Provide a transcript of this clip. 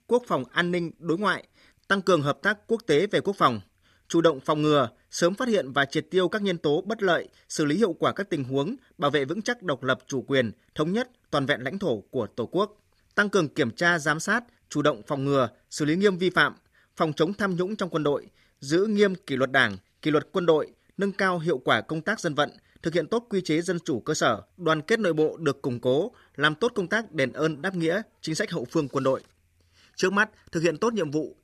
quốc phòng an ninh đối ngoại, tăng cường hợp tác quốc tế về quốc phòng, chủ động phòng ngừa, sớm phát hiện và triệt tiêu các nhân tố bất lợi, xử lý hiệu quả các tình huống, bảo vệ vững chắc độc lập chủ quyền, thống nhất toàn vẹn lãnh thổ của Tổ quốc tăng cường kiểm tra giám sát, chủ động phòng ngừa, xử lý nghiêm vi phạm, phòng chống tham nhũng trong quân đội, giữ nghiêm kỷ luật đảng, kỷ luật quân đội, nâng cao hiệu quả công tác dân vận, thực hiện tốt quy chế dân chủ cơ sở, đoàn kết nội bộ được củng cố, làm tốt công tác đền ơn đáp nghĩa, chính sách hậu phương quân đội. Trước mắt, thực hiện tốt nhiệm vụ,